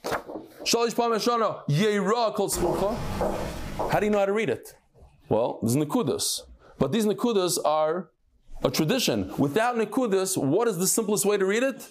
Shalish called how do you know how to read it? Well, there's Nakudas, but these Nakudas are a tradition. Without Nakudas, what is the simplest way to read it?